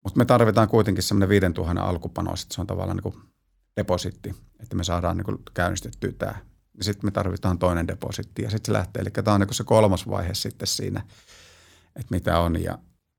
Mutta me tarvitaan kuitenkin semmoinen 5000 000 että se on tavallaan niin kuin depositti, että me saadaan niin kuin käynnistettyä tämä niin sitten me tarvitaan toinen depositti ja sitten se lähtee. Eli tämä on se kolmas vaihe sitten siinä, että mitä on. Ja